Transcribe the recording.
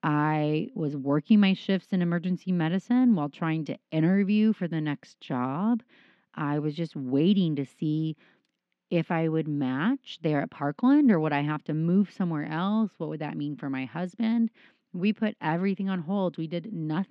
I was working my shifts in emergency medicine while trying to interview for the next job. I was just waiting to see if I would match there at Parkland or would I have to move somewhere else? What would that mean for my husband? We put everything on hold. We did